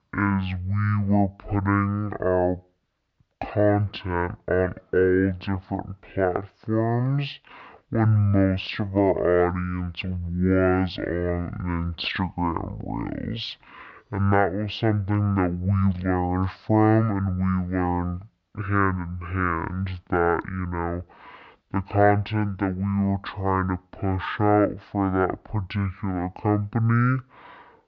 Is we were putting our Content on all different platforms when most of our audience was on Instagram Reels. And that was something that we learned from and we learned hand in hand that, you know, the content that we were trying to push out for that particular company,